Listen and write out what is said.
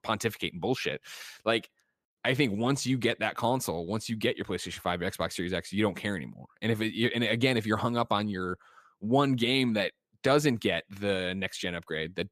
pontificate and bullshit. Like, I think once you get that console, once you get your PlayStation 5, your Xbox Series X, you don't care anymore. And if it you, and again, if you're hung up on your one game that doesn 't get the next gen upgrade that